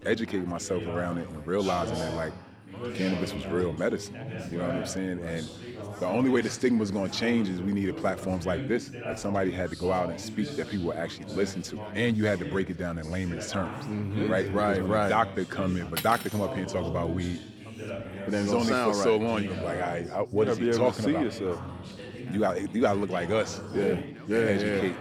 educating myself around it and realizing that like cannabis was real medicine, you know right, what I'm saying. Right. And the only way the stigma was going to change is we needed platforms like this, like somebody had to go out and speak that people would actually listen to, and you had to break it down in layman's terms, mm-hmm. right right, when when right. The doctor come if a doctor come up here and talk about weed. It ain't it's gonna only sound for right. so long. You gonna be like, All right, I, I, "What you is he be talking able to see about?" Yourself. You gotta, you gotta look like us. Yeah, man, yeah, yeah, educate